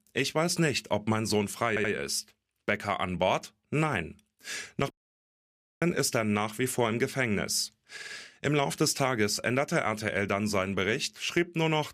"Ich weiß nicht, ob mein Sohn frei ist." Becker an Bord? Nein. Nach Bildinformationen ist er nach wie vor im Gefängnis. Im Lauf des Tages änderte RTL dann seinen Bericht, schrieb nur noch,